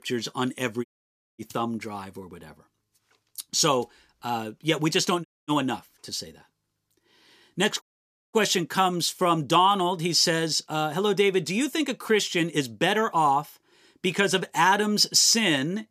on every thumb drive or whatever. So, uh, yeah, we just don't know enough to say that. Next question comes from Donald. He says, uh, Hello, David. Do you think a Christian is better off because of Adam's sin?